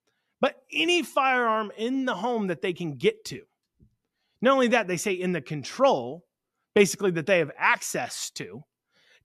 but any firearm in the home that they can get to. Not only that, they say in the control, basically that they have access to.